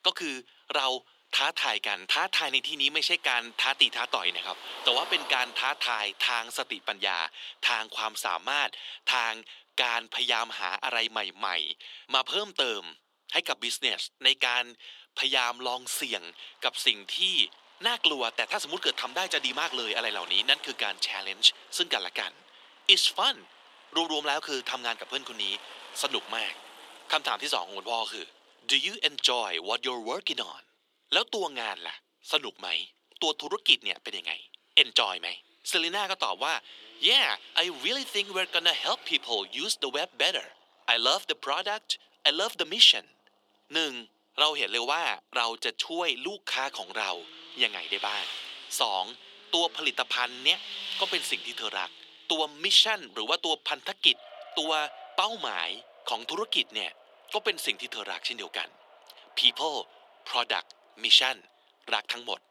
ก็คือเราท้าทายกันท้าทายในที่นี้ไม่ใช่การท้าตีท้าต่อยนะครับแต่ว่าเป็นการท้าทายทางสติปัญญาทางความสามารถทางการพยายามหาอะไรใหม่ๆมาเพิ่มเติมให้กับบิสเนสในการพยายามลองเสี่ยงกับสิ่งที่น่ากลัวแต่ถ้าสมมติเกิดทำได้จะดีมากเลยอะไรเหล่านี้นั่นคือการ Challenge ซึ่งกันละกัน is fun รวมๆแล้วคือทำงานกับเพื่อนคนนี้สนุกมากคำถามที่สของคุณพ่อคือ do you enjoy what you're working on แล้วตัวงานล่ะสนุกไหมตัวธุรกิจเนี่ยเป็นยังไงเอ j นจไหมเซลีน่าก็ตอบว่า Yeah I really think we're gonna help people use the web better I love the product I love the mission หนึ่งเราเห็นเลยว่าเราจะช่วยลูกค้าของเรายัางไงได้บ้างสองตัวผลิตภัณฑ์เนี่ยก็เป็นสิ่งที่เธอรักตัวมิชชั่นหรือว่าตัวพันธกิจตัวเป้าหมายของธุรกิจเนี่ยก็เป็นสิ่งที่เธอรักเช่นเดียวกัน People product มิชชั่นรักทั้งหมด